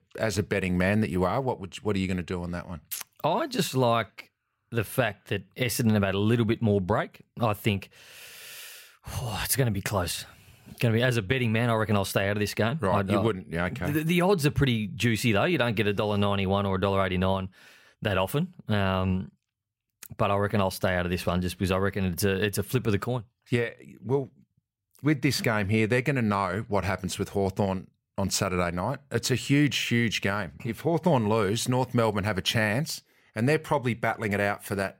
as a betting man that you are? What would, what are you going to do on that one? I just like the fact that Essendon have had a little bit more break. I think oh, it's going to be close. Gonna be as a betting man, I reckon I'll stay out of this game. Right. I'd, you wouldn't, yeah, okay. The, the odds are pretty juicy though. You don't get a dollar or a that often. Um, but I reckon I'll stay out of this one just because I reckon it's a it's a flip of the coin. Yeah, well, with this game here, they're gonna know what happens with Hawthorne on Saturday night. It's a huge, huge game. If Hawthorne lose, North Melbourne have a chance, and they're probably battling it out for that